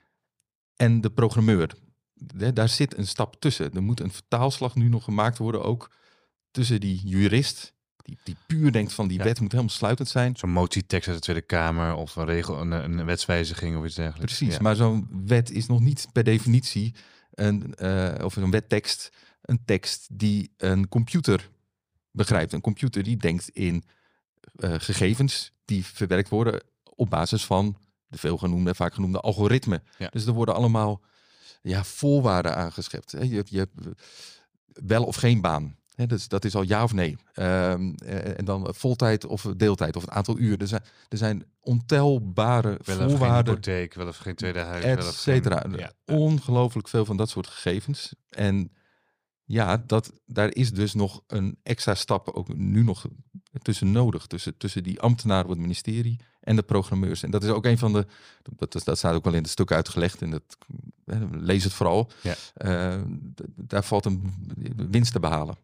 En de programmeur. Daar zit een stap tussen. Er moet een vertaalslag nu nog gemaakt worden ook tussen die jurist... Die, die puur denkt van die ja. wet moet helemaal sluitend zijn. Zo'n motietekst uit de Tweede Kamer of een, regel, een, een wetswijziging of iets dergelijks. Precies, ja. maar zo'n wet is nog niet per definitie een, uh, of een wettekst, een tekst die een computer begrijpt. Een computer die denkt in uh, gegevens die verwerkt worden op basis van de veelgenoemde en vaak genoemde algoritme. Ja. Dus er worden allemaal ja, voorwaarden aangeschept. Je hebt wel of geen baan. Ja, dus dat is al ja of nee. Um, en dan voltijd of deeltijd, of een aantal uur. Er zijn, er zijn ontelbare wel of voorwaarden. Geen hypotheek, wel of geen tweede huis, et cetera. Geen, ja. Ongelooflijk veel van dat soort gegevens. En. Ja, dat, daar is dus nog een extra stap, ook nu nog tussen nodig, tussen, tussen die ambtenaar op het ministerie en de programmeurs. En dat is ook een van de. Dat, dat staat ook wel in het stuk uitgelegd. En dat, he, lees het vooral. Ja. Uh, d- daar valt een winst te behalen.